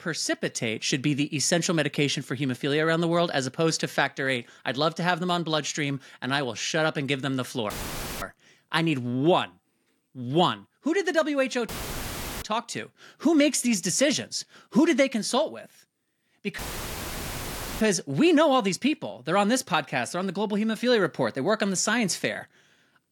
should be the essential medication for hemophilia around the world as opposed to factor 8 I'd love to have them on bloodstream and I will shut up and give them the floor I need one one who did the WHO talk to who makes these decisions who did they consult with because we know all these people they're on this podcast they're on the global hemophilia report they work on the science fair